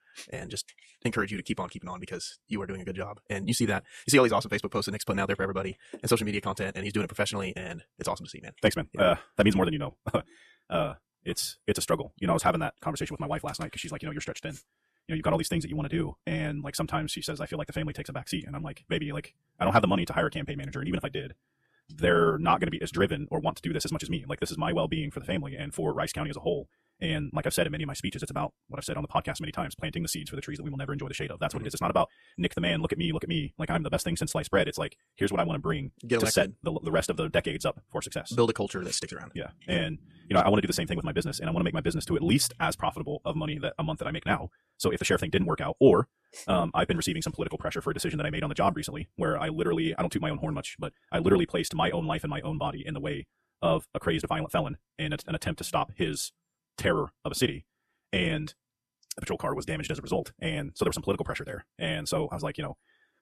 and just encourage you to keep on keeping on because you are doing a good job. And you see that, you see all these awesome Facebook posts that Nick's putting out there for everybody and social media content, and he's doing it professionally. And it's awesome to see, man. Thanks, man. Yeah. Uh, that means more than you know. uh, it's it's a struggle. You know, I was having that conversation with my wife last night because she's like, you know, you're stretched in. You know, you've got all these things that you want to do. And like sometimes she says, I feel like the family takes a back seat. And I'm like, baby, like I don't have the money to hire a campaign manager, and even if I did, they're not gonna be as driven or want to do this as much as me. Like, this is my well being for the family and for Rice County as a whole and like i've said in many of my speeches it's about what i've said on the podcast many times planting the seeds for the trees that we will never enjoy the shade of that's what mm-hmm. it is it's not about nick the man look at me look at me like i'm the best thing since sliced bread it's like here's what i want to bring to set the the rest of the decades up for success build a culture that sticks around yeah, yeah. and you know, i, I want to do the same thing with my business and i want to make my business to at least as profitable of money that a month that i make now so if the sheriff thing didn't work out or um, i've been receiving some political pressure for a decision that i made on the job recently where i literally i don't toot my own horn much but i literally placed my own life and my own body in the way of a crazed violent felon in a, an attempt to stop his terror of a city and a patrol car was damaged as a result and so there was some political pressure there and so i was like you know